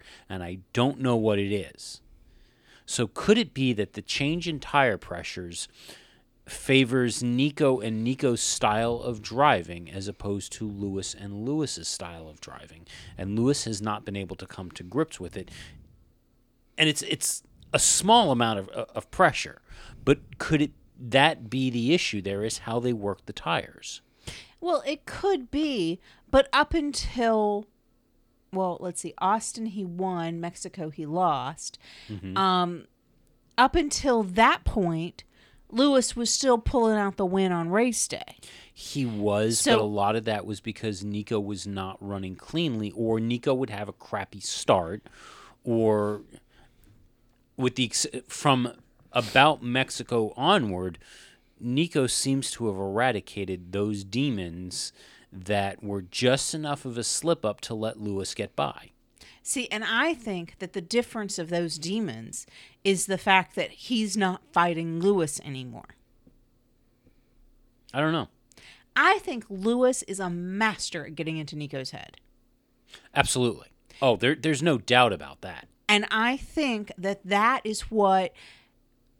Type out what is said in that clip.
and I don't know what it is so could it be that the change in tire pressures favors Nico and Nico's style of driving as opposed to Lewis and Lewis's style of driving and Lewis has not been able to come to grips with it and it's it's a small amount of of pressure but could it that be the issue there is how they work the tires well it could be but up until well let's see austin he won mexico he lost mm-hmm. um up until that point lewis was still pulling out the win on race day he was so, but a lot of that was because nico was not running cleanly or nico would have a crappy start or with the from about Mexico onward, Nico seems to have eradicated those demons that were just enough of a slip up to let Lewis get by. See, and I think that the difference of those demons is the fact that he's not fighting Lewis anymore. I don't know. I think Lewis is a master at getting into Nico's head. Absolutely. Oh, there, there's no doubt about that. And I think that that is what